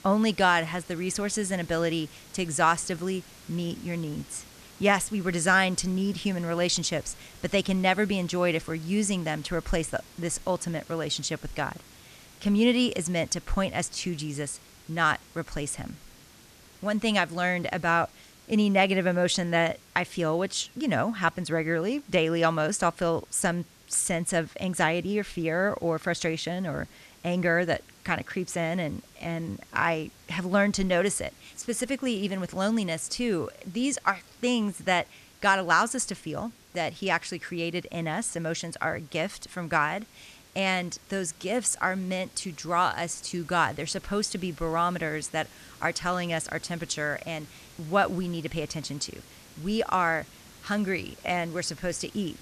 Only God has the resources and ability to exhaustively meet your needs. Yes, we were designed to need human relationships, but they can never be enjoyed if we're using them to replace the, this ultimate relationship with God. Community is meant to point us to Jesus, not replace him. One thing I've learned about any negative emotion that I feel, which, you know, happens regularly, daily almost, I'll feel some sense of anxiety or fear or frustration or anger that kind of creeps in and, and I have learned to notice it. Specifically even with loneliness, too. These are things that God allows us to feel. That he actually created in us. Emotions are a gift from God. And those gifts are meant to draw us to God. They're supposed to be barometers that are telling us our temperature and what we need to pay attention to. We are hungry and we're supposed to eat.